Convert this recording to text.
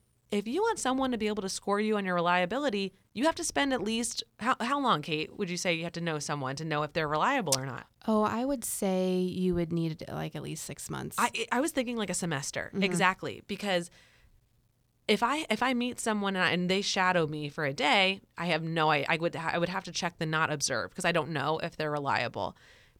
if you want someone to be able to score you on your reliability, you have to spend at least how how long, Kate, would you say you have to know someone to know if they're reliable or not? Oh, I would say you would need like at least 6 months. I I was thinking like a semester. Mm-hmm. Exactly, because if I if I meet someone and, I, and they shadow me for a day, I have no I, I would I would have to check the not observe because I don't know if they're reliable.